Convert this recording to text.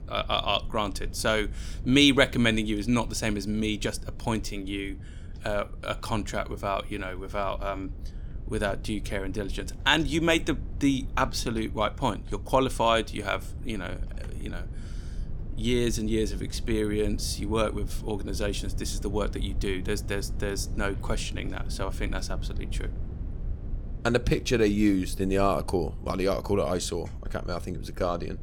Art uh, uh, granted. So me recommending you is not the same as me just appointing you uh, a contract without you know without um. Without due care and diligence, and you made the the absolute right point. You're qualified. You have you know you know years and years of experience. You work with organisations. This is the work that you do. There's there's there's no questioning that. So I think that's absolutely true. And the picture they used in the article, well, the article that I saw, I can't remember. I think it was The Guardian.